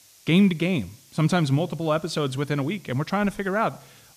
game to game, sometimes multiple episodes within a week. And we're trying to figure out